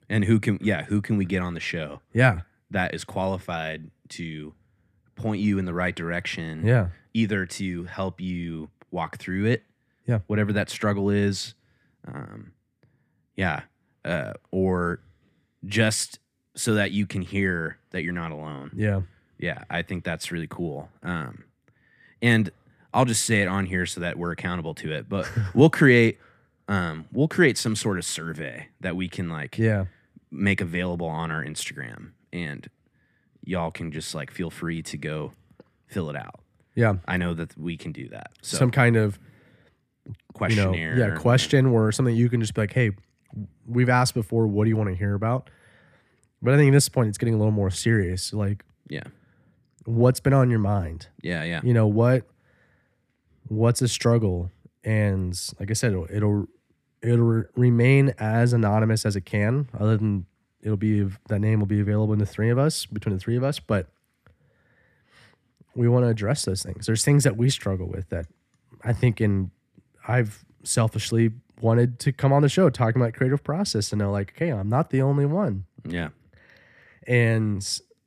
And who can, yeah, who can we get on the show? Yeah. That is qualified to point you in the right direction. Yeah. Either to help you walk through it. Yeah. Whatever that struggle is. Um, yeah. Uh, or just so that you can hear that you're not alone. Yeah. Yeah. I think that's really cool. Um, and, I'll just say it on here so that we're accountable to it, but we'll create um, we'll create some sort of survey that we can like yeah. make available on our Instagram, and y'all can just like feel free to go fill it out. Yeah, I know that we can do that. So. Some kind of questionnaire, you know, yeah, or question or something. something. You can just be like, "Hey, we've asked before. What do you want to hear about?" But I think at this point, it's getting a little more serious. Like, yeah, what's been on your mind? Yeah, yeah, you know what what's a struggle and like i said it'll, it'll it'll remain as anonymous as it can other than it'll be that name will be available in the three of us between the three of us but we want to address those things there's things that we struggle with that i think in i've selfishly wanted to come on the show talking about creative process and they're like okay i'm not the only one yeah and